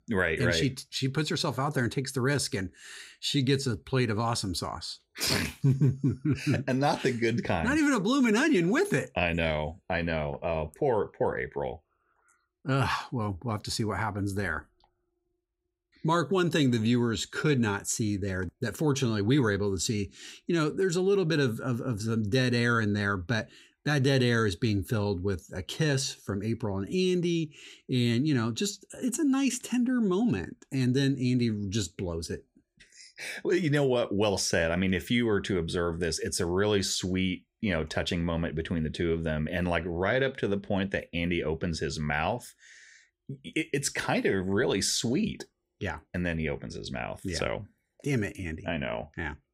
right and right. she she puts herself out there and takes the risk and she gets a plate of awesome sauce and not the good kind not even a blooming onion with it i know i know uh, poor poor april uh, well we'll have to see what happens there mark one thing the viewers could not see there that fortunately we were able to see you know there's a little bit of of, of some dead air in there but that dead air is being filled with a kiss from April and Andy. And, you know, just it's a nice, tender moment. And then Andy just blows it. Well, you know what? Well said. I mean, if you were to observe this, it's a really sweet, you know, touching moment between the two of them. And like right up to the point that Andy opens his mouth, it's kind of really sweet. Yeah. And then he opens his mouth. Yeah. So damn it, Andy. I know. Yeah.